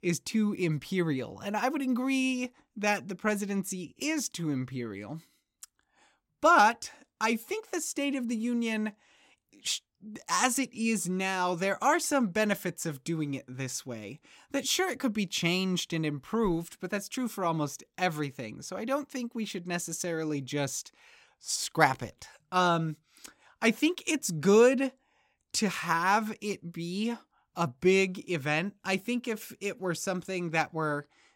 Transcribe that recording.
is too imperial. And I would agree that the presidency is too imperial, but I think the state of the union as it is now, there are some benefits of doing it this way. That sure it could be changed and improved, but that's true for almost everything. So I don't think we should necessarily just scrap it. Um I think it's good to have it be a big event. I think if it were something that were,